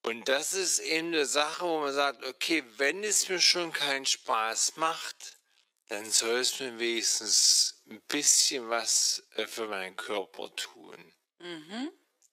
Und das ist eben eine Sache, wo man sagt, okay, wenn es mir schon keinen Spaß macht, dann soll es mir wenigstens ein bisschen was für meinen Körper tun. Mhm.